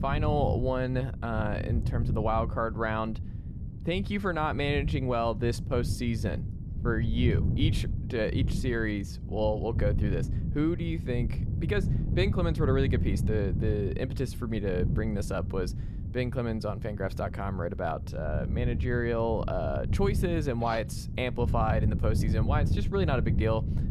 one uh, in terms of the wild card round. Thank you for not managing well this postseason for you. Each uh, each series, we'll we'll go through this. Who do you think? Because Ben Clements wrote a really good piece. The the impetus for me to bring this up was. Ben Clemens on Fangraphs.com wrote about uh, managerial uh, choices and why it's amplified in the postseason, why it's just really not a big deal